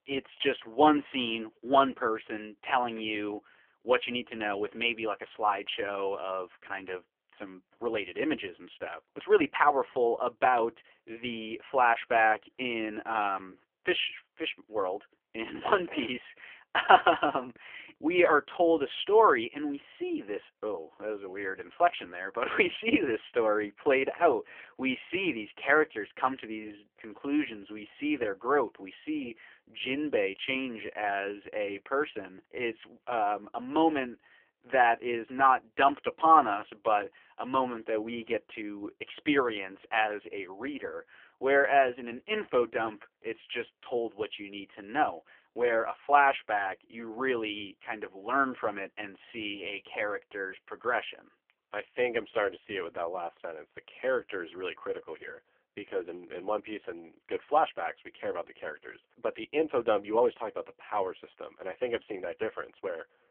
it's just one scene one person telling you what you need to know with maybe like a slideshow of kind of some related images and stuff what's really powerful about the flashback in um fish fish world in one piece Um, we are told a story and we see this. Oh, that was a weird inflection there, but we see this story played out. We see these characters come to these conclusions. We see their growth. We see Jinbei change as a person. It's um, a moment that is not dumped upon us, but a moment that we get to experience as a reader. Whereas in an info dump, it's just told what you need to know. Where a flashback, you really kind of learn from it and see a character's progression. I think I'm starting to see it with that last sentence. The character is really critical here because in, in One Piece and good flashbacks, we care about the characters. But the info dump, you always talked about the power system. And I think I'm seeing that difference where